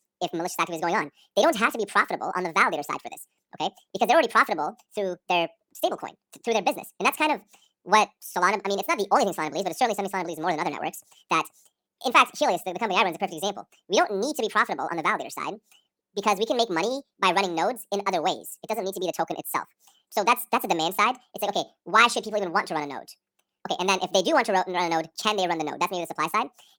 if malicious activity is going on they don't have to be profitable on the validator side for this okay because they're already profitable through their stable coin th- through their business and that's kind of what Solana, I mean it's not the only thing Solana believes, but it's certainly something Solana believes more than other networks. That in fact, Helios, the, the company I run, is a perfect example. We don't need to be profitable on the validator side because we can make money by running nodes in other ways. It doesn't need to be the token itself. So that's that's a demand side. It's like, okay, why should people even want to run a node? Okay, and then if they do want to run a node, can they run the node? That's maybe the supply side.